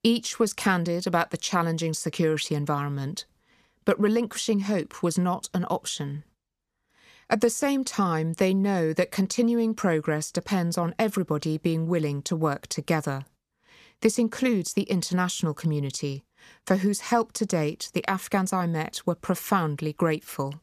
Each was candid about the challenging security environment, but relinquishing hope was not an option. At the same time, they know that continuing progress depends on everybody being willing to work together. This includes the international community, for whose help to date the Afghans I met were profoundly grateful.